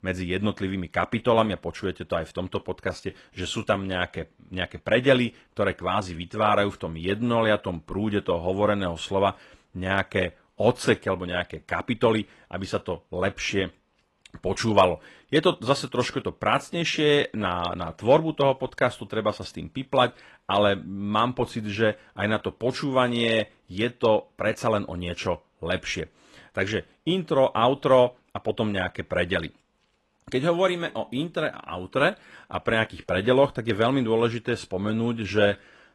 medzi jednotlivými kapitolami a počujete to aj v tomto podcaste, že sú tam nejaké, nejaké predely, ktoré kvázi vytvárajú v tom jednoliatom prúde toho hovoreného slova nejaké odseky alebo nejaké kapitoly, aby sa to lepšie počúvalo. Je to zase trošku to prácnejšie na, na, tvorbu toho podcastu, treba sa s tým piplať, ale mám pocit, že aj na to počúvanie je to predsa len o niečo lepšie. Takže intro, outro a potom nejaké predely. Keď hovoríme o intre a outre a pre nejakých predeloch, tak je veľmi dôležité spomenúť, že